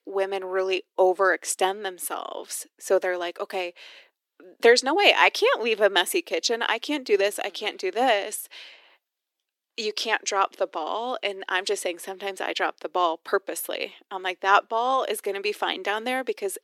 women really overextend themselves so they're like okay, there's no way I can't leave a messy kitchen. I can't do this. I can't do this. You can't drop the ball. And I'm just saying, sometimes I drop the ball purposely. I'm like, that ball is going to be fine down there because